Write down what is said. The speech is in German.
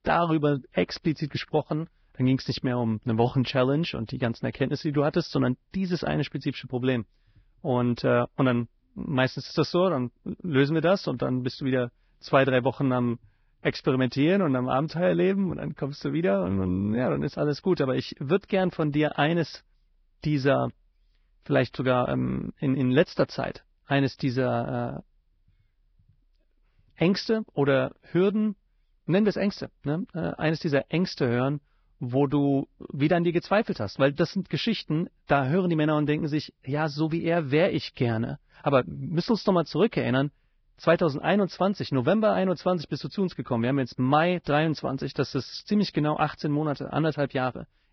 darüber explizit gesprochen, dann ging es nicht mehr um eine Wochen-Challenge und die ganzen Erkenntnisse, die du hattest, sondern dieses eine spezifische Problem. Und, äh, und dann meistens ist das so, dann lösen wir das und dann bist du wieder zwei, drei Wochen am... Experimentieren und am Abenteuer leben und dann kommst du wieder und, und ja, dann ist alles gut. Aber ich würde gern von dir eines dieser, vielleicht sogar ähm, in, in letzter Zeit, eines dieser äh, Ängste oder Hürden, nennen wir es Ängste, ne? äh, eines dieser Ängste hören, wo du wieder an dir gezweifelt hast. Weil das sind Geschichten, da hören die Männer und denken sich, ja, so wie er wäre ich gerne. Aber wir müssen uns doch mal nochmal zurückerinnern. 2021, November 21, bist du zu uns gekommen. Wir haben jetzt Mai 23. Das ist ziemlich genau 18 Monate, anderthalb Jahre.